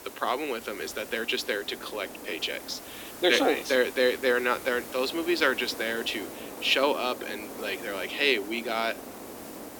the problem with them is that they're just there to collect paychecks they're they're they're, they're, they're not there those movies are just there to show up and like they're like hey we got